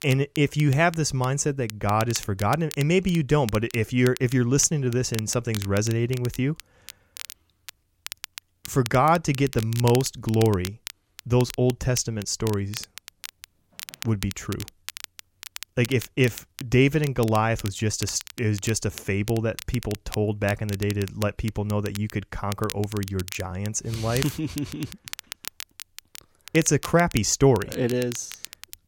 And if you have this mindset that God is forgotten, and maybe you don't, but if you're if you're listening to this and something's resonating with you, for God to get the most glory, those Old Testament stories would be true. Like if if David and Goliath was just a, was just a fable that people told back in the day to let people know that you could conquer over your giants in life. it's a crappy story. It is.